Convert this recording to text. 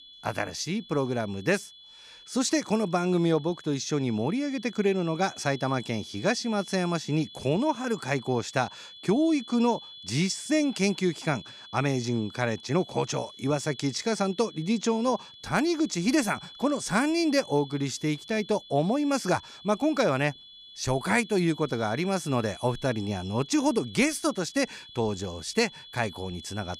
新しいプログラムです。そしてこの番組を僕と一緒に盛り上げてくれるのが埼玉県東松山市にこの春開校した教育の実践研究機関アメージングカレッジの校長岩崎千佳さんと理事長の谷口秀さんこの3人でお送りしていきたいと思いますがまあ今回はね初回ということがありますのでお二人には後ほどゲストとして登場して開講につなが